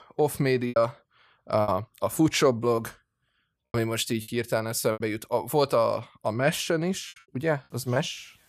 Off-Media, a, a Foodshop blog ami most így hirtelen eszembe jut. Volt a, a Messen is, ugye? Az MES?